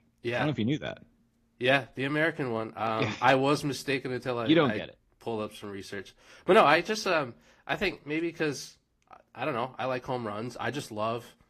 I don't know if you knew that. Yeah, the American one. Um, I was mistaken until I you don't I get it. Pulled up some research, but no, I just um, I think maybe because I don't know. I like home runs. I just love